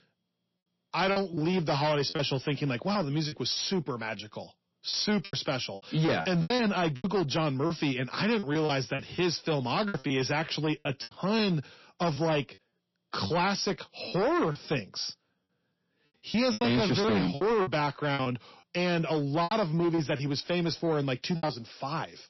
I don't leave the holiday special thinking, like, wow, the music was super magical, super special. Yeah. And then I Googled John Murphy and I didn't realize that his filmography is actually a ton of like classic horror things. He has like a very horror background and a lot of movies that he was famous for in like 2005.